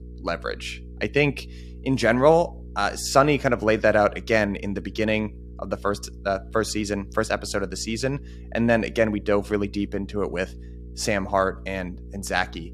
leverage i think in general uh, Sunny kind of laid that out again in the beginning of the first the uh, first season first episode of the season, and then again we dove really deep into it with Sam Hart and and Zaki.